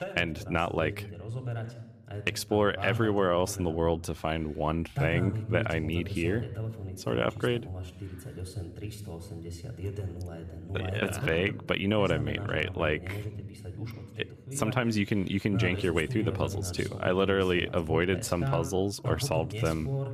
and not like explore everywhere else in the world to find one thing that I need here, sort of upgrade? it's yeah. vague but you know what I mean right like it, sometimes you can you can jank your way through the puzzles too I literally avoided some puzzles or solved them